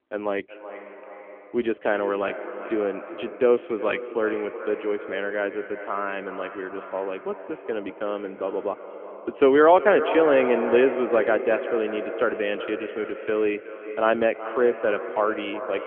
and like, we just kind of were like doing J- Dose was like flirting with the Joyce Manor guys at the time, and like, we were just all like, What's this gonna become? and blah blah blah. But so, we were all kind of chilling, and Liz was like, I desperately need to start a band, she had just moved to Philly. And I met Chris at a party